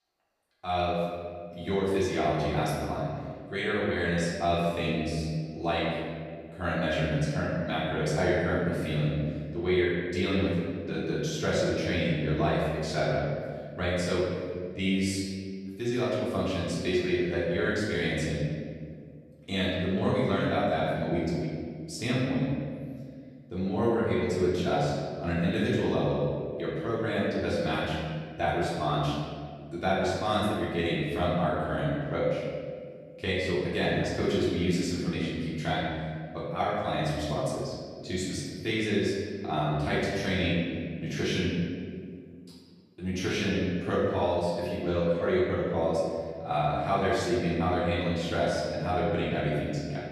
of your physiology as the client greater awareness of things like current measurements current macros how you're currently feeling the way you're dealing with the the, the stress of the training your life etc right so these physiological functions basically that you're experiencing and the more we learn about that from a week to week standpoint the more we're able to adjust on an individual level your program to best match that response that response that you're getting from our current approach okay so again as coaches we use this information to keep track of our clients responses to specific phases um, types of training nutrition the nutrition protocols, if you will, cardio protocols, uh, how they're sleeping, how they're handling stress, and how they're putting everything